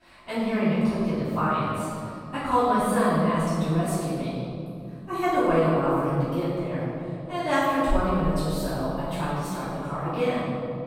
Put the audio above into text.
and hearing it click in defiance, I called my son and asked him to rescue me. I had to wait a while for him to get there, and after twenty minutes or so, I tried to start the car again.